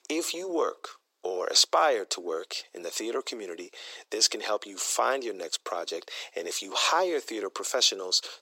If you work or aspire to work in the theater community, this can help you find your next project. And if you hire theater professionals,